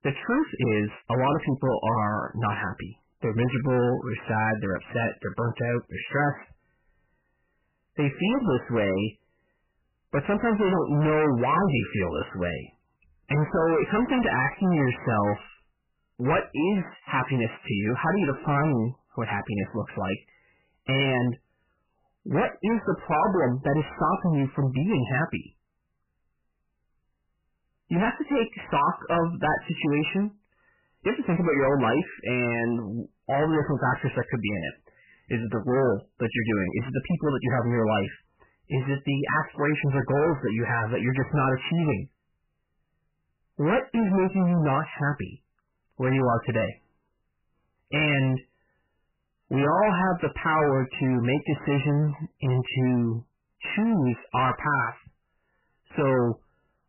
The truth is a lot of people are not happy. They're miserable. They're sad. They're upset. They're burnt out. They're stressed. They feel this way, but sometimes they don't know why they feel this way. And so it comes down to asking yourself, what is happiness to you? How do you define what happiness looks like? And what is the problem that is stopping you from being happy? You have to take stock of that situation. You have to think about your own life and all the different factors that could be in it. Is it the role that you're doing? Is it the people that you have in your life? Is it the aspirations or goals that you have that you're just not achieving? What is making you not happy where you are today? And we all have the power to make decisions and to choose our path. So